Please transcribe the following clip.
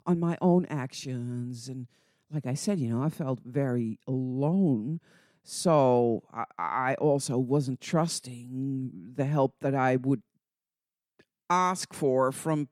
on my own actions. And like I said, you know, I felt very alone. So I, I also wasn't trusting the help that I would. Ask for from